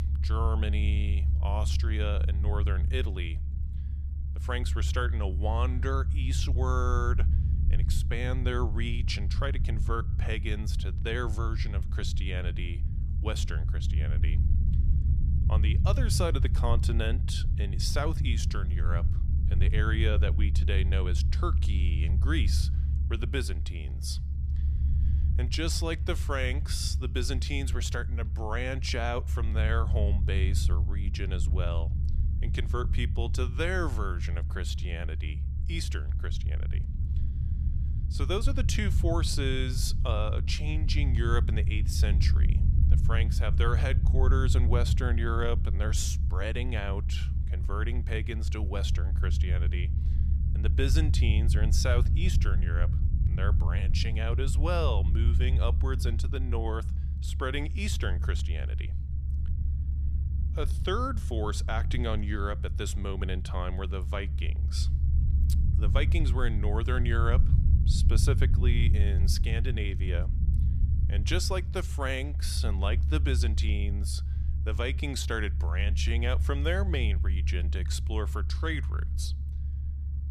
Germany, Austria, and Northern Italy. The Franks were starting to wander eastward. And expand their reach and try to convert pagans to their version of Christianity, Western Christianity. On the other side of the continent in southeastern Europe, in the area that we today know as Turkey and Greece, were the Byzantines. And just like the Franks, the Byzantines were starting to branch out from their home base or region as well and convert people to their version of Christianity, Eastern Christianity. So, those are the two forces uh, changing Europe in the 8th century. The Franks have their headquarters in Western Europe and they're spreading out, converting pagans to Western Christianity. And the Byzantines are in Southeastern Europe and they're branching out as well, moving upwards into the north, spreading Eastern Christianity. A third force acting on Europe at this moment in time were the Vikings. The Vikings were in Northern Europe. Specifically in Scandinavia. And just like the Franks and like the Byzantines, the Vikings started branching out from their main region to explore for trade routes.